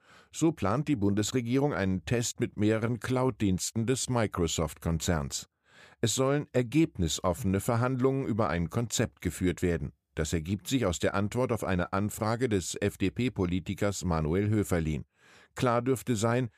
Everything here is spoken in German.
So plant die Bundesregierung einen Test mit mehreren Cloud-Diensten des Microsoft-Konzerns. Es sollen ergebnisoffene Verhandlungen über ein Konzept geführt werden. Das ergibt sich aus der Antwort auf eine Anfrage des FDP-Politikers Manuel Höferlin. Klar dürfte sein,